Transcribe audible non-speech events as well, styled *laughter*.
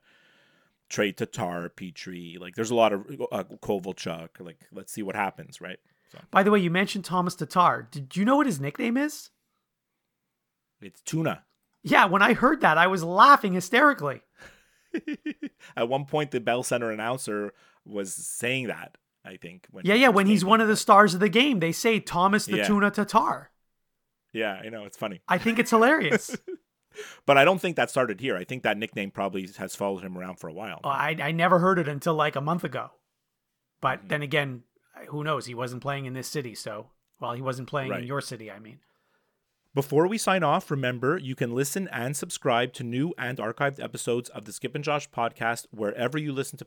trade to TAR, Petrie. Like there's a lot of uh, Kovalchuk. Like let's see what happens, right? By the way, you mentioned Thomas Tatar. Did you know what his nickname is? It's Tuna. Yeah, when I heard that, I was laughing hysterically. *laughs* At one point, the Bell Center announcer was saying that, I think. When yeah, yeah, he when thinking. he's one of the stars of the game, they say Thomas the yeah. Tuna Tatar. Yeah, I you know, it's funny. I think it's hilarious. *laughs* but I don't think that started here. I think that nickname probably has followed him around for a while. Oh, I, I never heard it until like a month ago. But mm-hmm. then again, who knows? He wasn't playing in this city, so... Well, he wasn't playing right. in your city, I mean. Before we sign off, remember, you can listen and subscribe to new and archived episodes of the Skip and Josh podcast wherever you listen to